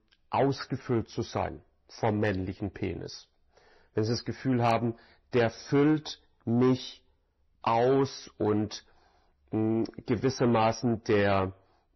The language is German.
ausgefüllt zu sein vom männlichen Penis. Wenn sie das Gefühl haben, der füllt mich aus und mh, gewissermaßen der,